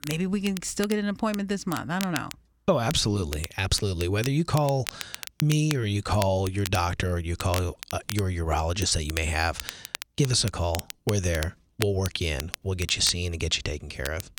Maybe we can still get an appointment this month. I don't know. Oh, absolutely, absolutely. Whether you call me or you call your doctor or you call your urologist that you may have, give us a call. We're there. We'll work in, we'll get you seen and get you taken care of.